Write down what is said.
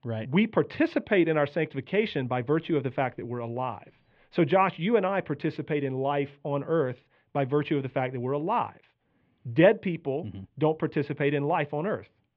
Right. we participate in our sanctification by virtue of the fact that we're alive so josh you and i participate in life on earth by virtue of the fact that we're alive dead people mm-hmm. don't participate in life on earth